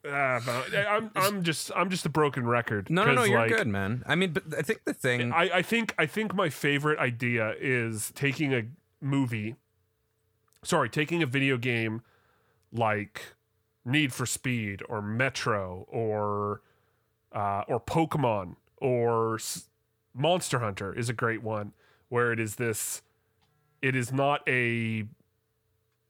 uh, I'm, I'm just i'm just a broken record no no no you're like, good man i mean but i think the thing I, I think i think my favorite idea is taking a movie sorry taking a video game like need for speed or metro or uh or pokemon or monster hunter is a great one where it is this it is not a